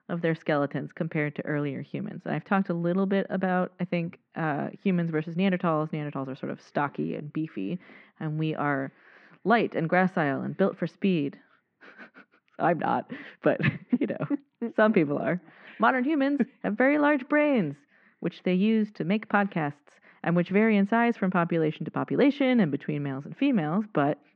of their skeletons compared to earlier humans. And I've talked a little bit about, I think, uh, humans versus Neanderthals. Neanderthals are sort of stocky and beefy, and we are light and gracile and built for speed. I'm not, but, you know, some people are. Modern humans have very large brains. Which they use to make podcasts and which vary in size from population to population and between males and females, but